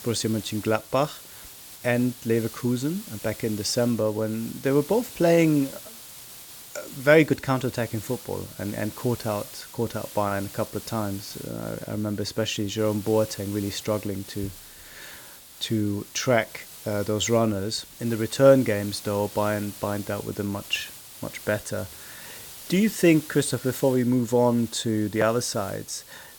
Borussia Gladbach. And Leverkusen back in December when they were both playing very good counter attacking football and, and caught out caught out Bayern a couple of times. Uh, I remember especially Jerome Boateng really struggling to to track uh, those runners in the return games though Bayern bind out with them much much better. Do you think, Christoph? Before we move on to the other sides,